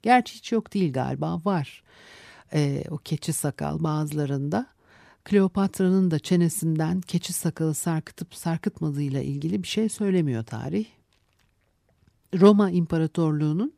Gerçi hiç yok değil galiba var e, o keçi sakal. Bazılarında Kleopatra'nın da çenesinden keçi sakalı sarkıtıp sarkıtmadığıyla ilgili bir şey söylemiyor tarih. Roma İmparatorluğunun